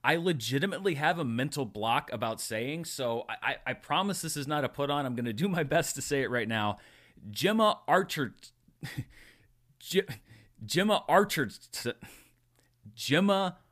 I legitimately have a mental block about saying. So I, I-, I promise this is not a put-on. I'm going to do my best to say it right now. Gemma Archer. Gemma Archer. Gemma